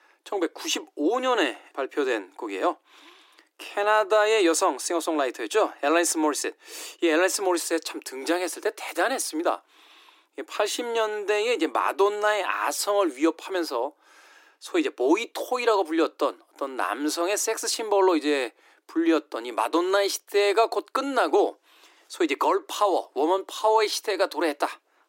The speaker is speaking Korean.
1995년에 발표된 곡이에요. 캐나다의 여성 싱어송라이터였죠. 엘라인스 모리셋. 이 엘라인스 모리셋 참 등장했을 때 대단했습니다. 80년대에 이제 마돈나의 아성을 위협하면서 소위 이제 보이토이라고 불렸던 어떤 남성의 섹스심벌로 이제 불렸던 이 마돈나의 시대가 곧 끝나고 소위 이제 걸 파워, 워먼 파워의 시대가 도래했다.